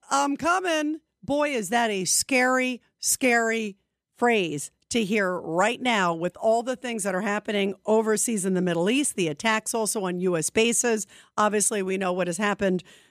I'm coming. Boy, is that a scary, scary phrase. To hear right now with all the things that are happening overseas in the Middle East, the attacks also on U.S. bases. Obviously, we know what has happened